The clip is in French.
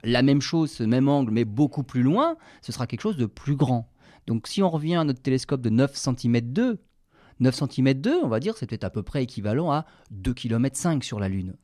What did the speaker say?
la même chose ce même angle mais beaucoup plus loin, ce sera quelque chose de plus grand. Donc si on revient à notre télescope de 9 cm 2, 9 cm2 on va dire c'était à peu près équivalent à 2 km5 sur la lune.